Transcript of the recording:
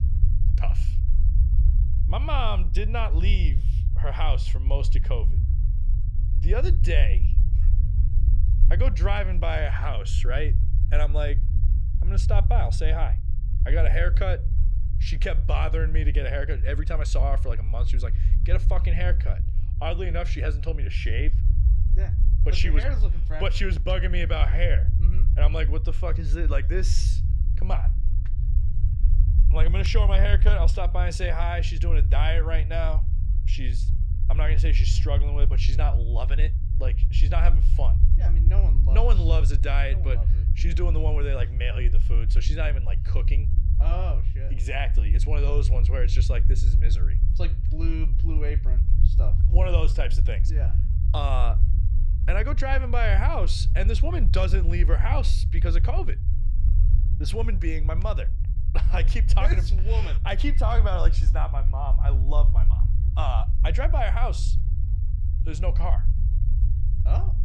tough. My mom did not leave her house for most of COVID. The other day, I go driving by a house, right? And I'm like, I'm gonna stop by. I'll say hi. I got a haircut. She kept bothering me to get a haircut every time I saw her for like a month. She was like, "Get a fucking haircut." Oddly enough, she hasn't told me to shave. Yeah, but, but she was. But she was bugging me about hair. Mm-hmm. And I'm like, "What the fuck is it? Like this? Come on." I'm like, I'm gonna show her my haircut. I'll stop by and say hi. She's doing a diet right now. She's—I'm not gonna say she's struggling with, it, but she's not loving it. Like she's not having fun. Yeah, I mean, no one. loves No one loves a diet, no but she's doing the one where they like mail you the food, so she's not even like cooking. Oh shit! Exactly, it's one of those ones where it's just like this is misery. It's like Blue Blue Apron stuff. One like, of those types of things. Yeah. Uh, and I go driving by her house, and this woman doesn't leave her house because of COVID. This woman being my mother, I keep talking. This to, woman. I keep talking about it like she's not my mom. I love my mom. Uh, I drive by her house. There's no car. Oh.